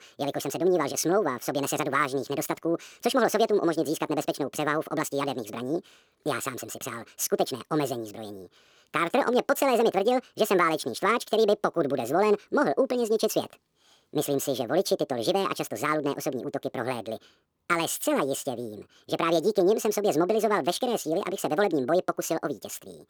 jelikož jsem se domníval, že smlouva v sobě nese řadu vážných nedostatků, což mohlo Sovětům umožnit získat nebezpečnou převahu v oblasti jaderných zbraní, já sám jsem si přál skutečné omezení zbrojení. Carter o mě po celé zemi tvrdil, že jsem válečný štváč, který by, pokud bude zvolen, mohl úplně zničit svět. Myslím si, že voliči tyto lživé a často záludné osobní útoky prohlédli. Ale zcela jistě vím, že právě díky nim jsem v sobě zmobilizoval veškeré síly, abych se ve volebním boji pokusil o vítězství.